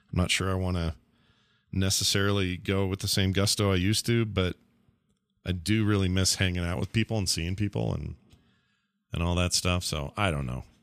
I'm not sure I want to necessarily go with the same gusto I used to, but I do really miss hanging out with people and seeing people and and all that stuff. So I don't know.